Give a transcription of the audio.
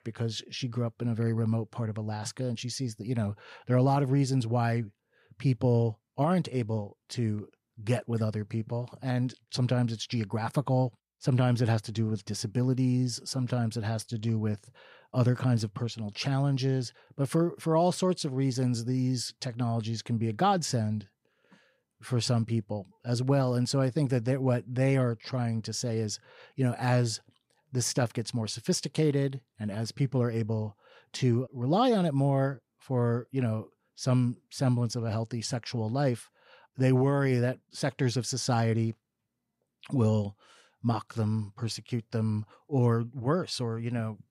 because she grew up in a very remote part of Alaska, and she sees that you know there are a lot of reasons why people aren't able to. Get with other people, and sometimes it's geographical, sometimes it has to do with disabilities, sometimes it has to do with other kinds of personal challenges. But for, for all sorts of reasons, these technologies can be a godsend for some people as well. And so I think that what they are trying to say is, you know as this stuff gets more sophisticated and as people are able to rely on it more for you know some semblance of a healthy sexual life, they worry that sectors of society will mock them, persecute them, or worse, or you know,